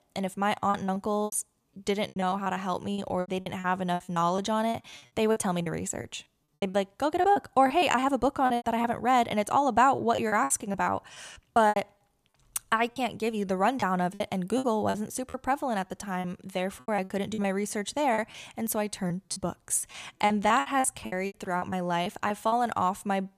and if my aunt and uncles didn't know how to help me or they didn't have enough knowledge on it, they would tell me to research. They'd be like, go get a book. Or, hey, I have a book on it that I haven't read, and it's all about what you're asking about. But I can't give you the rundown of it, and Google wasn't super prevalent at the time. Therefore, I couldn't do my research there, and so I turned to books. And that has carried throughout my life. I've fallen off my